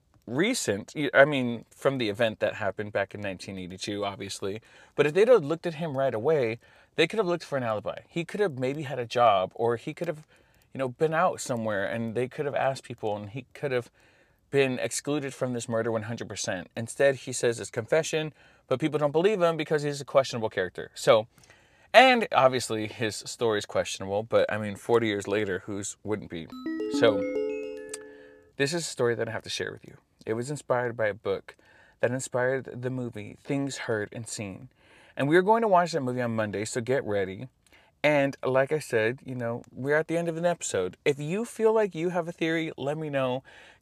recent, I mean, from the event that happened back in 1982, obviously, but if they'd have looked at him right away, they could have looked for an alibi. He could have maybe had a job or he could have, you know, been out somewhere and they could have asked people and he could have been excluded from this murder 100%. Instead, he says his confession, but people don't believe him because he's a questionable character. So, and obviously his story is questionable, but I mean, 40 years later, whose wouldn't be? So this is a story that I have to share with you. It was inspired by a book that inspired the movie Things Heard and Seen. And we're going to watch that movie on Monday, so get ready. And like I said, you know, we're at the end of an episode. If you feel like you have a theory, let me know.